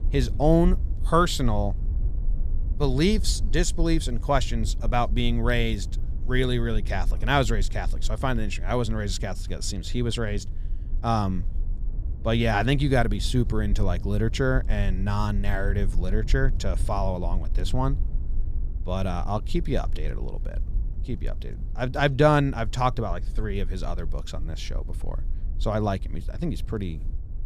his own personal beliefs disbeliefs and questions about being raised really really catholic and i was raised catholic so i find it interesting i wasn't raised as catholic because it seems he was raised um, but yeah i think you got to be super into like literature and non-narrative literature to follow along with this one but uh, i'll keep you updated a little bit keep you updated I've, I've done i've talked about like three of his other books on this show before so i like him he's, i think he's pretty